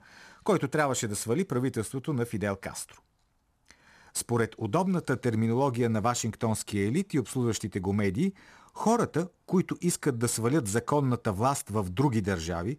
който трябваше да свали правителството на Фидел Кастро. Според удобната терминология на вашингтонския елит и обслужващите го медии, хората, които искат да свалят законната власт в други държави